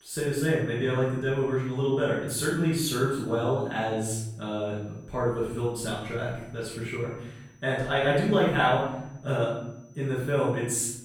say the same. Maybe I like the demo version a little better. It certainly serves well as uh, a part of a film soundtrack, that's for sure. And I, I do like how uh, in the film it's,